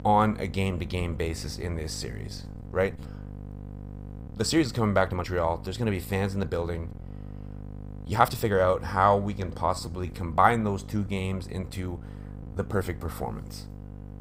On a game to game basis in this series, right? The series is coming back to Montreal. There's going to be fans in the building. You have to figure out how we can possibly combine those two games into the perfect performance.